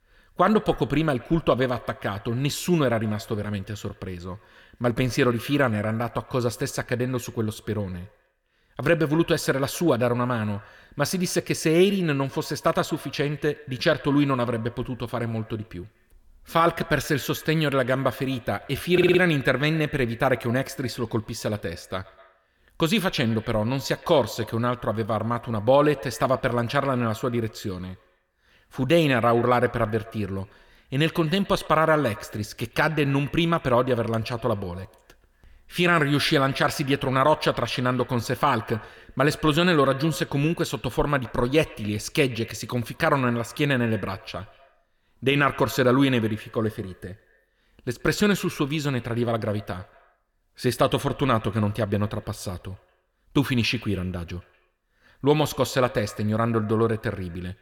Quando poco prima il culto aveva attaccato, nessuno era rimasto veramente sorpreso, ma il pensiero di Firan era andato a cosa stesse accadendo su quello sperone. Avrebbe voluto essere la sua a dare una mano, ma si disse che se Erin non fosse stata sufficiente, di certo lui non avrebbe potuto fare molto di più. Falk perse il sostegno della gamba ferita e Firan intervenne per evitare che un extris lo colpisse alla testa. Così facendo, però, non si accorse che un altro aveva armato una bolet e stava per lanciarla nella sua direzione. Fu Deiner a urlare per avvertirlo, e nel contempo a sparare all'extris, che cadde non prima però di aver lanciato la bolet. Firan riuscì a lanciarsi dietro una roccia trascinando con sé Falk, ma l'esplosione lo raggiunse comunque sotto forma di proiettili e schegge che si conficcarono nella schiena e nelle braccia. Deynar corse da lui e ne verificò le ferite. L'espressione sul suo viso ne tradiva la gravità: Sei stato fortunato che non ti abbiano trapassato. Tu finisci qui, randaggio. L'uomo scosse la testa ignorando il dolore terribile.